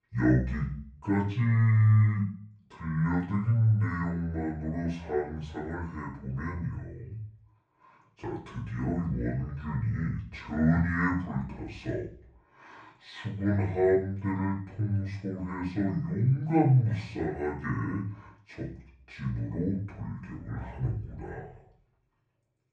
여기까지 들려드린 내용만으로 상상을 해보면요. 자, 드디어 원균이 전위에 불타서 수군 함대를 통솔해서 용감무쌍하게 적진으로 돌격을 하는구나.